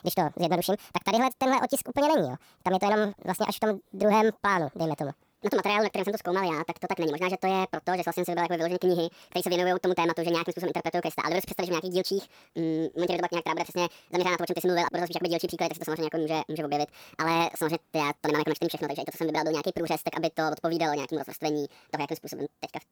když to zjednoduším, tak tadyhle tenhle otisk úplně není. Jo. Tam je to jenom vlastně až v tom druhém plánu, dejme tomu. Na tom materiálu, na kterém jsem to zkoumal já, tak to tak není. Možná, že to je proto, že jsem vlastně si vybral jakoby vyloženě knihy, které se věnují tomu tématu, že nějakým způsobem interpretují Krista. Ale dovedu si představit, že v nějakých dílčích mm, v momentě, kdyby to byla kniha, která bude přesně zaměřena na to, o čem ty jsi mluvil a budou to spíš dílčí příklady, tak se to samozřejmě může, může objevit, ale samozřejmě já to nemám jako načtený všechno, takže i to, co jsem vybral, byl nějaký průřez, tak aby to odpovídalo nějakému rozvrstvení toho, jakým způsobem teďka v